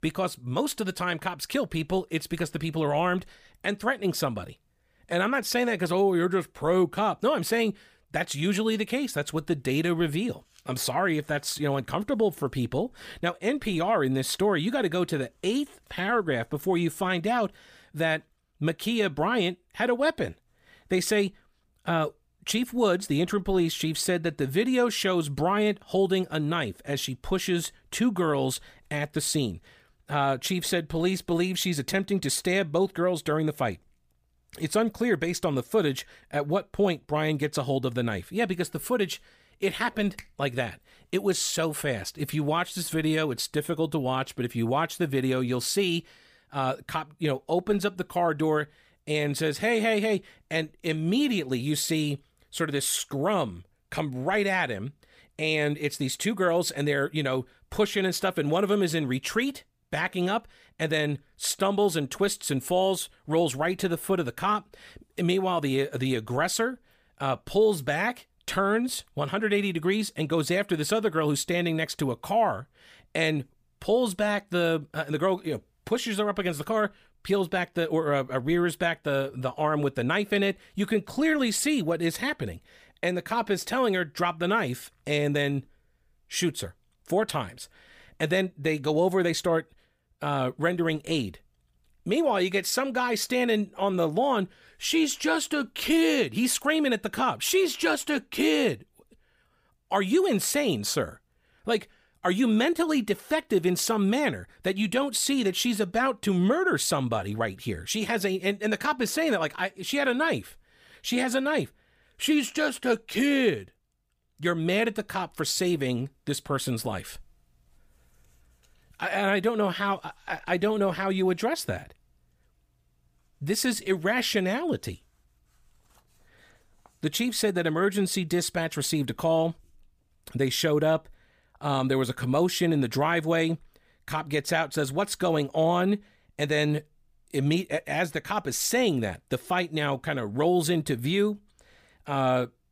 Because most of the time cops kill people, it's because the people are armed and threatening somebody. And I'm not saying that because, oh, you're just pro cop. No, I'm saying. That's usually the case. That's what the data reveal. I'm sorry if that's you know uncomfortable for people. Now NPR in this story, you got to go to the eighth paragraph before you find out that Makia Bryant had a weapon. They say uh, Chief Woods, the interim police chief, said that the video shows Bryant holding a knife as she pushes two girls at the scene. Uh, chief said police believe she's attempting to stab both girls during the fight. It's unclear based on the footage, at what point Brian gets a hold of the knife. Yeah, because the footage it happened like that. It was so fast. If you watch this video, it's difficult to watch, but if you watch the video, you'll see uh, cop, you know opens up the car door and says, "Hey, hey, hey," and immediately you see sort of this scrum come right at him, and it's these two girls, and they're, you know, pushing and stuff, and one of them is in retreat backing up and then stumbles and twists and falls rolls right to the foot of the cop and meanwhile the the aggressor uh, pulls back turns 180 degrees and goes after this other girl who's standing next to a car and pulls back the uh, and the girl you know pushes her up against the car peels back the or uh, rears back the, the arm with the knife in it you can clearly see what is happening and the cop is telling her drop the knife and then shoots her four times and then they go over they start, uh, rendering aid. Meanwhile, you get some guy standing on the lawn. She's just a kid. He's screaming at the cop. She's just a kid. Are you insane, sir? Like, are you mentally defective in some manner that you don't see that she's about to murder somebody right here? She has a, and, and the cop is saying that, like, I, she had a knife. She has a knife. She's just a kid. You're mad at the cop for saving this person's life. And I don't know how I don't know how you address that. This is irrationality. The chief said that emergency dispatch received a call. They showed up. Um, there was a commotion in the driveway. Cop gets out, says, what's going on? And then as the cop is saying that the fight now kind of rolls into view, uh,